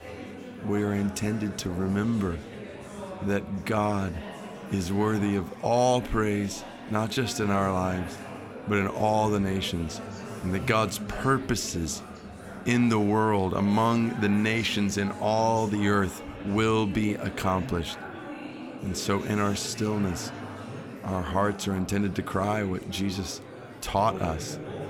we are intended to remember that God is worthy of all praise, not just in our lives. But in all the nations, and that God's purposes in the world, among the nations, in all the earth will be accomplished. And so, in our stillness, our hearts are intended to cry what Jesus taught us